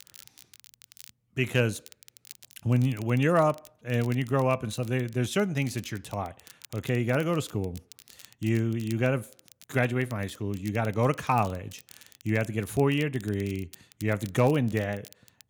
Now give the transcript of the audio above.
Because when you, when you're up and when you grow up and stuff, there, there's certain things that you're taught. Okay, you got to go to school. you, you got to graduate from high school. You got to go to college. You have to get a four year degree. You have to go in debt